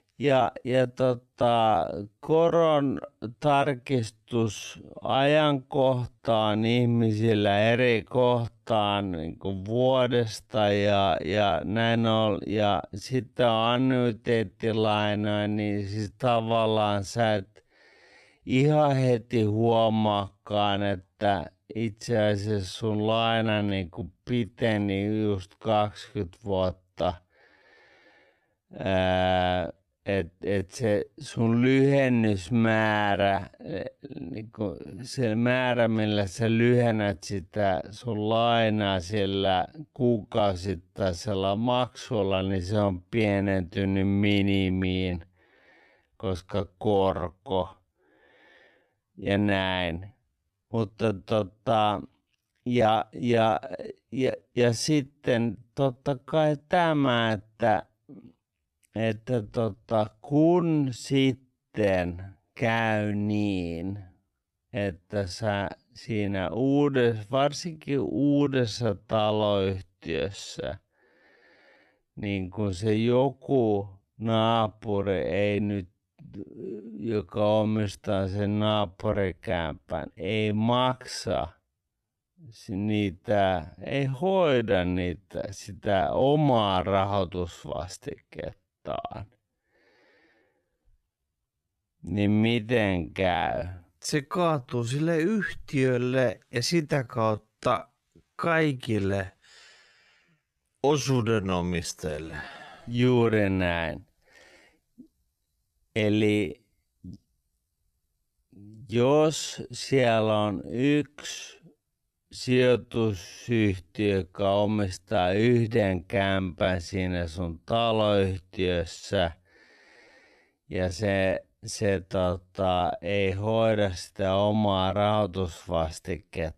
ja, ja tota, koron tarkistus ajankohtaan ihmisillä eri kohtaan niin kuin vuodesta, ja, ja, näin on, ja sitä annuiteettilainoa, niin siis tavallaan sä et ihan heti huomaakaan, että itse asiassa sun laina niin piteni niin just 20 vuotta että et se sun lyhennysmäärä, se määrä, millä sä lyhennät sitä sun lainaa sillä kuukausittaisella maksulla, niin se on pienentynyt minimiin, koska korko ja näin. Mutta tota, ja, ja, ja, ja, sitten totta kai tämä, että, että tota, kun sitten käy niin, että sä siinä uudessa, varsinkin uudessa taloyhtiössä, niin kun se joku naapuri, ei nyt, joka omistaa sen naapurikämpän, ei maksa niitä, ei hoida sitä omaa rahoitusvastikettaan. Niin miten käy? Se kaatuu sille yhtiölle ja sitä kautta kaikille osuudenomistajille. Juuri näin. Eli jos siellä on yksi sijoitusyhtiö, joka omistaa yhden kämpän siinä sun taloyhtiössä ja se, se tota, ei hoida sitä omaa